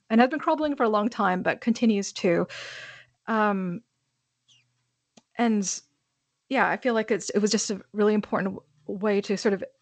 and has been crumbling for a long time but continues to um, and yeah i feel like it's it was just a really important way to sort of